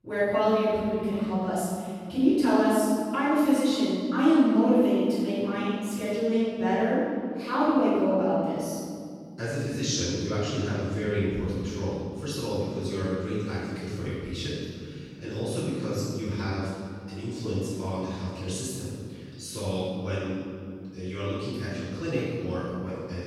where quality improvement could help us can you tell us i'm a physician i am motivated to make my scheduling better how do i go about this as a physician you actually have a very important role first of all because you are a great advocate for your patient and also because you have an influence on the healthcare system. So when you are looking at your clinic or what